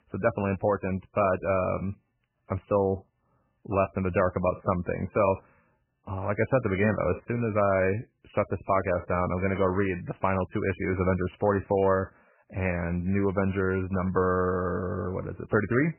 so definitely important but um, i'm still left in the dark about something so uh, like i said at the beginning though as soon as i shut this podcast down i'm going to go read the final two issues avengers 44 and new avengers number what is it 33